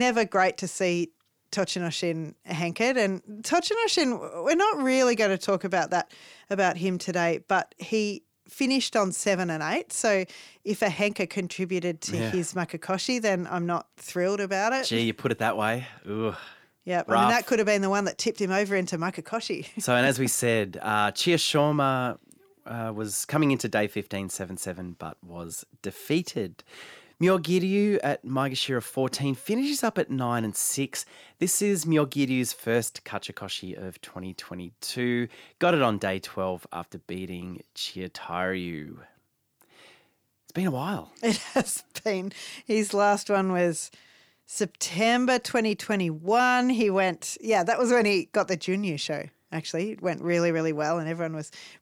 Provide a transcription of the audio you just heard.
great to see Tochinoshin hankered. And Tochinoshin, we're not really going to talk about that, about him today, but he finished on seven and eight. So if a hanker contributed to yeah. his makakoshi, then I'm not thrilled about it. Gee, you put it that way. Ooh. Yeah, I and mean, that could have been the one that tipped him over into Makakoshi. so, and as we said, uh, Chia Shoma uh, was coming into day 15, 7 but was defeated. Myogiru at Magashira 14 finishes up at 9 and 6. This is Myogiru's first Kachikoshi of 2022. Got it on day 12 after beating Chiatariu. It's been a while. It has been. His last one was... September 2021, he went, yeah, that was when he got the Junior show, actually. It went really, really well, and everyone was